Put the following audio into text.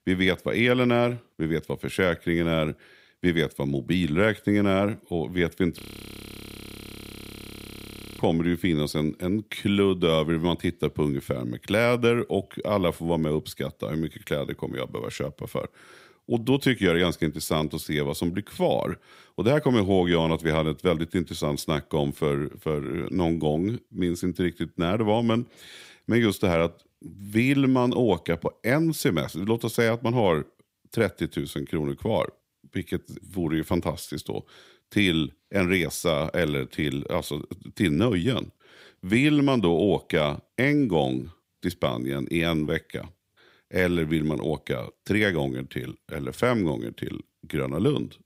Vi vet vad elen är. Vi vet vad försäkringen är. Vi vet vad mobilräkningen är. Och vet vi inte kommer det ju finnas en, en kludd över hur man tittar på ungefär med kläder. Och alla får vara med och uppskatta hur mycket kläder kommer jag behöva köpa för. Och då tycker jag det är ganska intressant att se vad som blir kvar. Och det här kommer jag ihåg Jan att vi hade ett väldigt intressant snack om för, för någon gång. Minns inte riktigt när det var. Men, men just det här att vill man åka på en semester. Låt oss säga att man har 30 000 kronor kvar. Vilket vore ju fantastiskt då. Till en resa eller till, alltså, till nöjen. Vill man då åka en gång till Spanien i en vecka? Eller vill man åka tre gånger till, eller fem gånger till Gröna Lund?